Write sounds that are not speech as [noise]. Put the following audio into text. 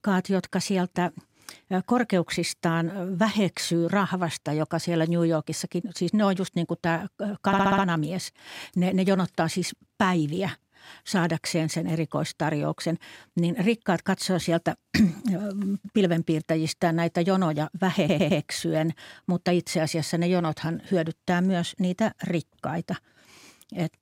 jotka sieltä korkeuksistaan väheksyy rahvasta, joka siellä New Yorkissakin, siis ne on just niin kuin tämä kanamies, ne, ne, jonottaa siis päiviä saadakseen sen erikoistarjouksen, niin rikkaat katsoo sieltä [coughs] pilvenpiirtäjistä näitä jonoja väheksyen, mutta itse asiassa ne jonothan hyödyttää myös niitä rikkaita.